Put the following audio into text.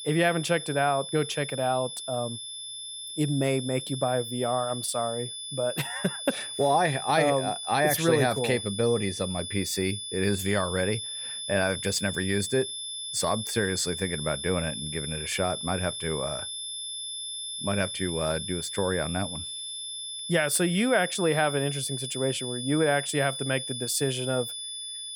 if you haven't checked it out, go check it out. Um, it may make you buy a VR. I'm sorry, but well, I I, um, uh, I actually really have cool. capabilities on my PC. It is VR ready, and I've just never used it. So I'm seriously thinking about doing it and giving it a shot. Might have to, uh, might have to uh, do a story on that one. Yeah. So you actually have an interesting situation where you would actually have to make the decision of,